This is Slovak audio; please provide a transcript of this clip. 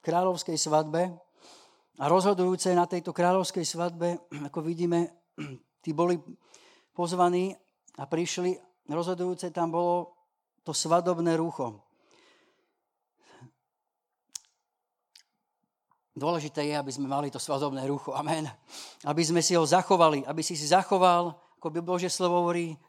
kráľovskej svadbe, a rozhodujúce na tejto kráľovskej svadbe, ako vidíme, tí boli pozvaní a prišli, rozhodujúce tam bolo to svadobné rucho. Dôležité je, aby sme mali to svadobné rucho. Amen. Aby sme si ho zachovali. Aby si si zachoval, ako by Božie slovo hovorí,